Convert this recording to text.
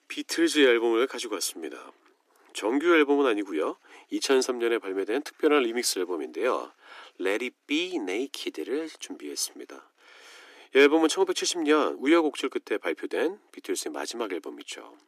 비틀즈의 앨범을 가지고 왔습니다. 정규 앨범은 아니고요. 2003년에 발매된 특별한 리믹스 앨범인데요. Let It Be Naked를 준비했습니다. 이 앨범은 1970년 우여곡절 끝에 발표된 비틀즈의 마지막 앨범이죠.